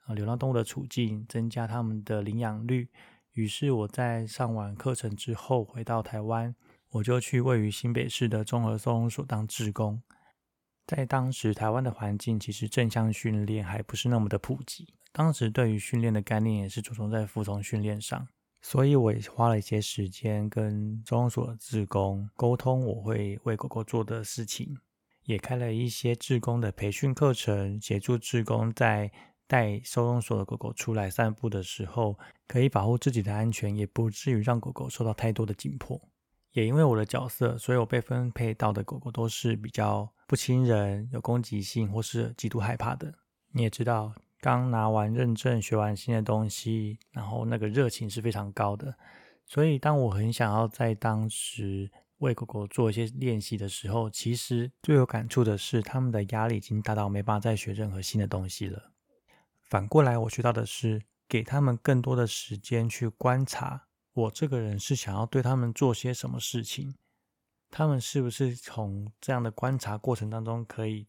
啊流浪动物的处境，增加他们的领养率。于是我在上完课程之后，回到台湾。我就去位于新北市的综合收容所当志工，在当时台湾的环境，其实正向训练还不是那么的普及。当时对于训练的概念也是着重在服从训练上，所以我也花了一些时间跟中容所的志工沟通，我会为狗狗做的事情，也开了一些志工的培训课程，协助志工在带收容所的狗狗出来散步的时候，可以保护自己的安全，也不至于让狗狗受到太多的紧迫。也因为我的角色，所以我被分配到的狗狗都是比较不亲人、有攻击性或是极度害怕的。你也知道，刚拿完认证、学完新的东西，然后那个热情是非常高的。所以，当我很想要在当时为狗狗做一些练习的时候，其实最有感触的是，他们的压力已经大到没办法再学任何新的东西了。反过来，我学到的是，给他们更多的时间去观察。我这个人是想要对他们做些什么事情？他们是不是从这样的观察过程当中，可以